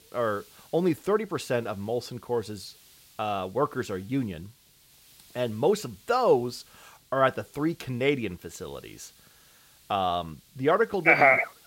or only 30% of Molson Coors' uh, workers are union. And most of those are at the three Canadian facilities. Um, the article... Uh-huh. Did-